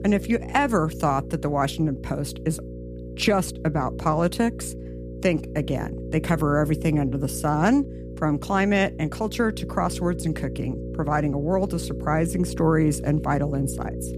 And if you ever thought that the Washington Post is just about politics, think again. They cover everything under the sun. From climate and culture to crosswords and cooking, providing a world of surprising stories and vital insights.